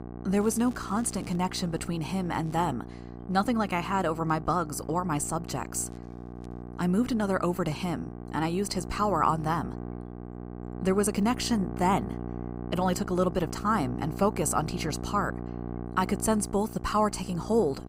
there was no constant connection between him and them nothing like i had over my bugs or my subjects i moved another over to him and i used his power on them there was a connection then it only took a little bit of time and focus on teacher's part I could sense both the power taking hold